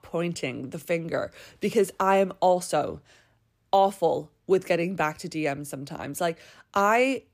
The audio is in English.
pointing the finger because I am also awful with getting back to DMs sometimes. Like, I